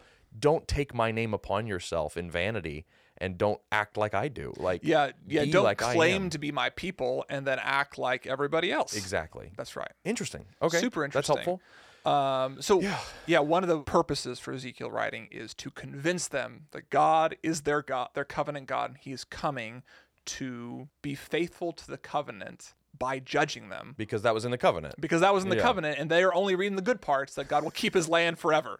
Don't take my name upon yourself in vanity, and don't act like I do. Like yeah, yeah. Don't like claim to be my people, and then act like everybody else. Exactly. That's right. Interesting. Okay. Super interesting. That's helpful. Um, so yeah. yeah, One of the purposes for Ezekiel writing is to convince them that God is their God, their covenant God, and He is coming to be faithful to the covenant. By judging them. Because that was in the covenant. Because that was in the yeah. covenant, and they are only reading the good parts that God will keep his land forever.